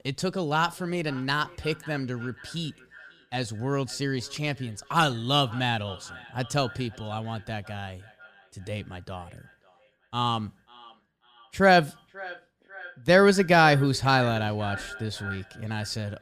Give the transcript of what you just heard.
It took a lot for me to not pick them to repeat as World Series champions. I love Matt Olson. I tell people I want that guy to date my daughter. Um, Trev. There was a guy whose highlight I watched this week and I said,